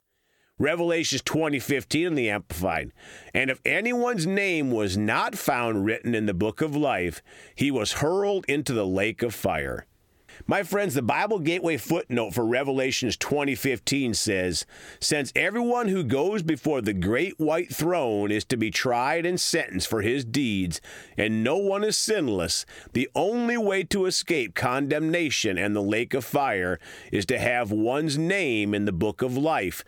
Revelation twenty fifteen in the Amplified and if anyone's name was not found written in the book of life he was hurled into the lake of fire my friends the bible gateway footnote for revelation 20:15 says since everyone who goes before the great white throne is to be tried and sentenced for his deeds and no one is sinless the only way to escape condemnation and the lake of fire is to have one's name in the book of life